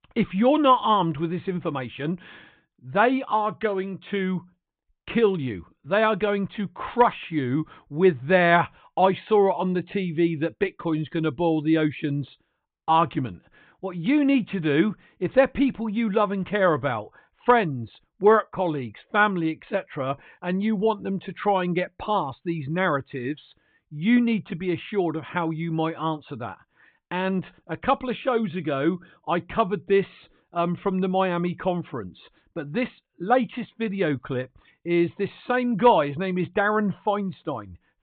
if you're not armed with this information, they are going to. Kill you. They are going to crush you with their. I saw it on the TV that Bitcoin's gonna boil the oceans argument. What you need to do, if they're people you love and care about, friends, work colleagues, family, etc., and you want them to try and get past these narratives, you need to be assured of how you might answer that. And a couple of shows ago, I covered this um, from the Miami conference. But this latest video clip is this same guy. His name is Darren Feinstein.